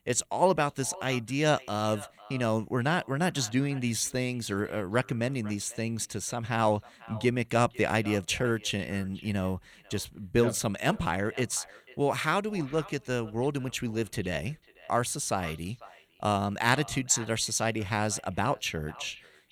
it's all about this idea of you know we're not, we're not just doing these things or uh, recommending these things to somehow gimmick up the idea of church and, and you know just build yep. some empire. It's well, how do we look at the world in which we live today, our society? Um, attitudes that our society has about church,